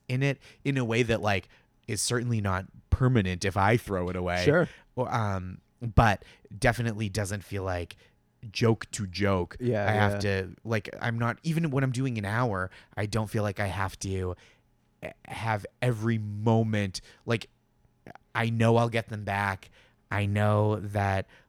in it in a way that like is certainly not. Permanent if I throw it away, sure. Um, but definitely doesn't feel like joke to joke. Yeah, I yeah. have to like I'm not even when I'm doing an hour. I don't feel like I have to have every moment. Like I know I'll get them back. I know that